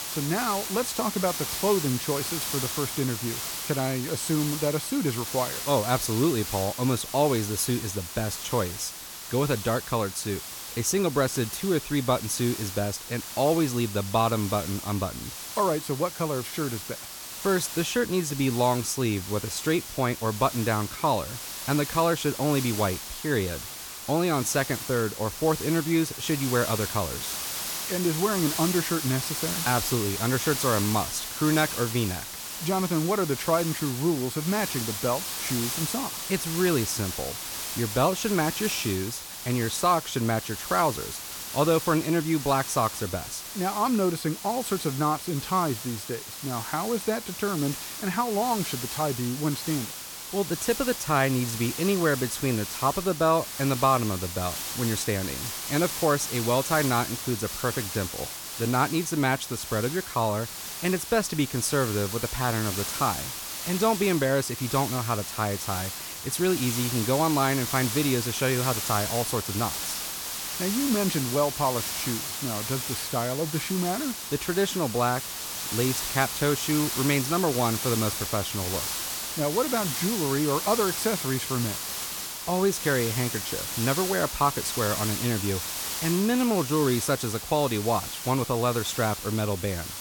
So now, let's talk about the clothing choices for the first interview. Can I assume that a suit is required? Oh, absolutely, Paul. Almost always the suit is the best choice. Go with a dark-colored suit. A single-breasted two or three-button suit is best, and always leave the bottom button unbuttoned. All right, so what color of shirt is best? First, the shirt needs to be long-sleeved with a straight-point or button-down collar, and the color should only be white, period. Only on second, third, or fourth interviews should you wear other colors. And is wearing an undershirt necessary? Absolutely. Undershirts are a must, crew neck or v neck. Jonathan, what are the tried and true rules of matching the belts, shoes, and socks? It's really simple. Your belt should match your shoes, and your socks should match your trousers. Although, for an interview, black socks are best. Now, I'm noticing all sorts of knots and ties these days. Now, how is that determined, and how long should the tie be when standing? Well, the tip of the tie needs to be anywhere between the top of the belt and the bottom of the belt when you're standing. And of course, a well tied knot includes a perfect dimple. The knot needs to match the spread of your collar, and it's best to be conservative with the pattern of the tie. And don't be embarrassed if you don't know how to tie a tie. It's really easy. You can go online and find videos to show you how to tie all sorts of knots. Now, you mentioned well polished shoes. Now, does the style of the shoe matter? The traditional black laced cap toe shoe remains number one for the most professional look. Now, what about jewelry or other accessories for men? Always carry a handkerchief. Never wear a pocket square on an interview. And minimal jewelry, such as a quality watch, one with a leather strap or metal band.